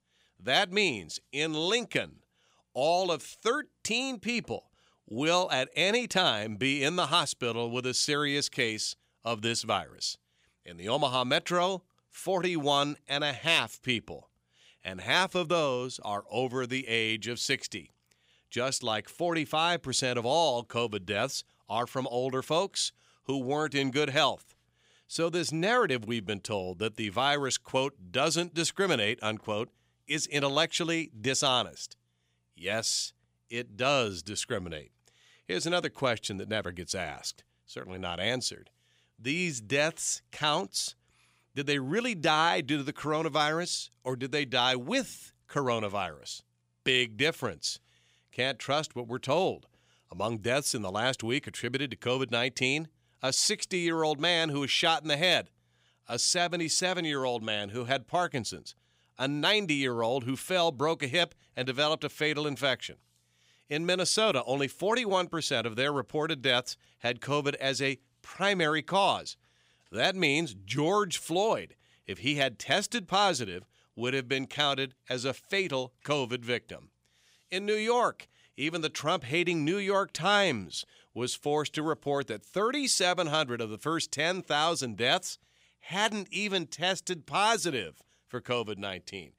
That means in Lincoln, all of 13 people will at any time be in the hospital with a serious case of this virus in the omaha metro 41 and a half people and half of those are over the age of 60 just like 45% of all covid deaths are from older folks who weren't in good health so this narrative we've been told that the virus quote doesn't discriminate unquote is intellectually dishonest Yes, it does discriminate. Here's another question that never gets asked, certainly not answered. These deaths counts, did they really die due to the coronavirus or did they die with coronavirus? Big difference. Can't trust what we're told. Among deaths in the last week attributed to COVID-19, a 60-year-old man who was shot in the head, a 77-year-old man who had Parkinson's a 90 year old who fell broke a hip and developed a fatal infection. In Minnesota, only 41% of their reported deaths had COVID as a primary cause. That means George Floyd, if he had tested positive, would have been counted as a fatal COVID victim. In New York, even the Trump hating New York Times was forced to report that 3,700 of the first 10,000 deaths hadn't even tested positive. For COVID 19,